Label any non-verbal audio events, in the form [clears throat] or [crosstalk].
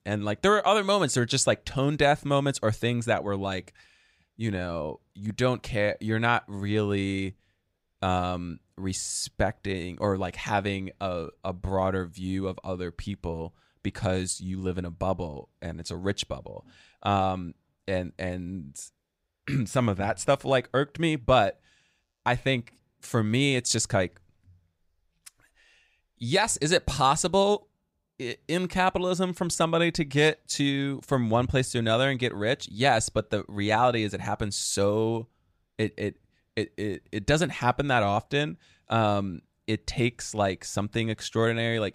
and like there were other moments or just like tone death moments or things that were like you know you don't care you're not really um, respecting or like having a, a broader view of other people because you live in a bubble and it's a rich bubble um, and and [clears throat] some of that stuff like irked me but i think for me it's just like Yes, is it possible in capitalism from somebody to get to from one place to another and get rich? Yes, but the reality is it happens so it it it it it doesn't happen that often. Um it takes like something extraordinary